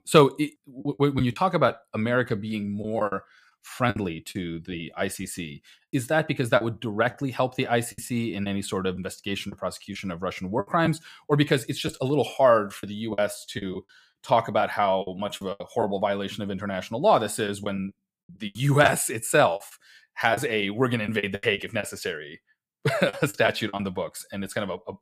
So, it, w- when you talk about America being more. Friendly to the ICC. Is that because that would directly help the ICC in any sort of investigation or prosecution of Russian war crimes? Or because it's just a little hard for the US to talk about how much of a horrible violation of international law this is when the US itself has a, we're going to invade the Hague if necessary, a statute on the books? And it's kind of a, a,